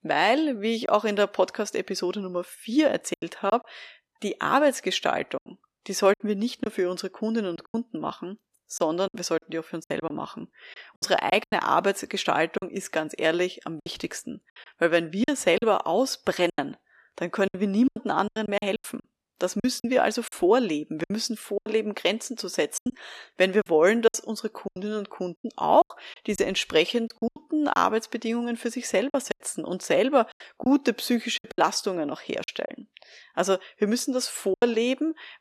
Weil, wie ich auch in der Podcast-Episode Nummer 4 erzählt habe, die Arbeitsgestaltung, die sollten wir nicht nur für unsere Kundinnen und Kunden machen, sondern wir sollten die auch für uns selber machen. Unsere eigene Arbeitsgestaltung ist ganz ehrlich am wichtigsten. Weil wenn wir selber ausbrennen, dann können wir niemanden anderen mehr helfen. Das müssen wir also vorleben. Wir müssen vorleben, Grenzen zu setzen, wenn wir wollen, dass unsere Kundinnen und Kunden auch diese entsprechend guten Arbeitsbedingungen für sich selber setzen und selber gute psychische Belastungen auch herstellen. Also wir müssen das vorleben,